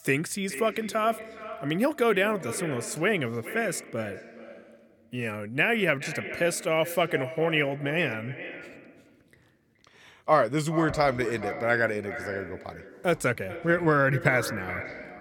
thinks he's fucking tough? I mean he'll go down with a single swing of the fist, but you know, now you have just a pissed off fucking horny old man. Alright, this is a weird time to end it, but I gotta end it because I gotta go potty. That's okay. We're, we're already past an hour.